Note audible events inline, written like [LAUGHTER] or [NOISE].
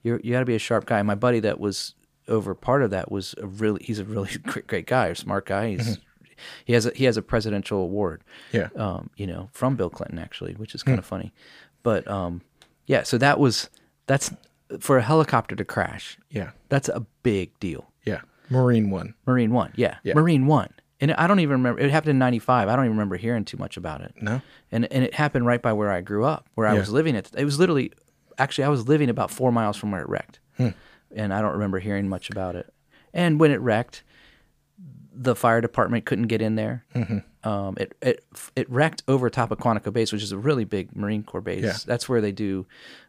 You're, you you got to be a sharp guy. My buddy that was over part of that was a really he's a really [LAUGHS] great, great guy, a smart guy. He's, mm-hmm he has a, he has a presidential award yeah um, you know from bill clinton actually which is kind of mm. funny but um yeah so that was that's for a helicopter to crash yeah that's a big deal yeah marine 1 marine 1 yeah. yeah marine 1 and i don't even remember it happened in 95 i don't even remember hearing too much about it no and and it happened right by where i grew up where yeah. i was living at, it was literally actually i was living about 4 miles from where it wrecked mm. and i don't remember hearing much about it and when it wrecked the fire department couldn't get in there mm-hmm. um it, it it wrecked over top of quantico base which is a really big marine corps base yeah. that's where they do